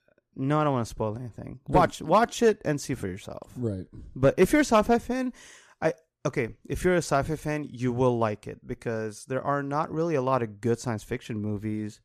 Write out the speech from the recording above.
No, I don't want to spoil anything. But watch watch it and see for yourself. Right. But if you're a sci-fi fan. Okay, if you're a sci fi fan, you will like it because there are not really a lot of good science fiction movies